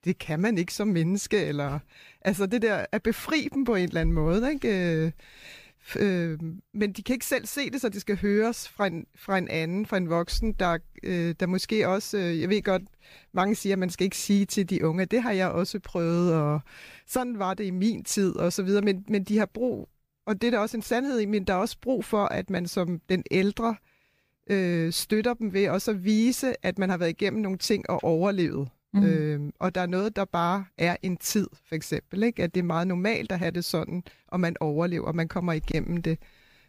det kan man ikke som menneske eller altså det der at befri dem på en eller anden måde ikke? Men de kan ikke selv se det, så de skal høres fra en, fra en anden, fra en voksen, der, der måske også, jeg ved godt, mange siger, at man skal ikke sige til de unge, det har jeg også prøvet, og sådan var det i min tid og så videre. men, men de har brug, og det er der også en sandhed i, men der er også brug for, at man som den ældre øh, støtter dem ved også at vise, at man har været igennem nogle ting og overlevet. Mm. Øhm, og der er noget, der bare er en tid for eksempel, ikke? at det er meget normalt at have det sådan, og man overlever og man kommer igennem det